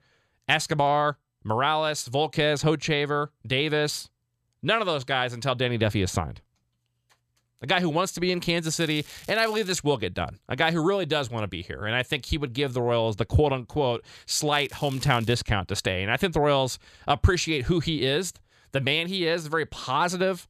Escobar, Morales, Volquez, Hochaver, Davis. None of those guys until Danny Duffy is signed. A guy who wants to be in Kansas City, and I believe this will get done. A guy who really does want to be here, and I think he would give the Royals the "quote unquote" slight hometown discount to stay. And I think the Royals appreciate who he is, the man he is, very positive,